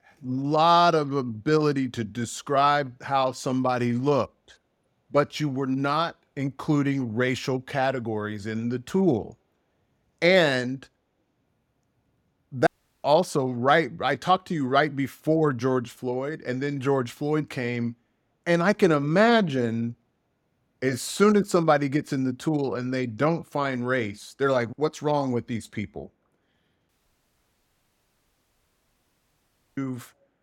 a lot of ability to describe how somebody looked, but you were not including racial categories in the tool. And that also right. I talked to you right before George Floyd, and then George Floyd came. And I can imagine as soon as somebody gets in the tool and they don't find race, they're like, What's wrong with these people? you've